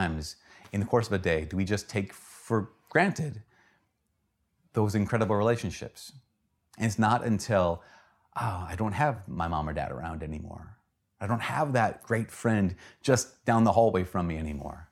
in the course of a day do we just take for granted those incredible relationships? And it's not until, oh, I don't have my mom or dad around anymore. I don't have that great friend just down the hallway from me anymore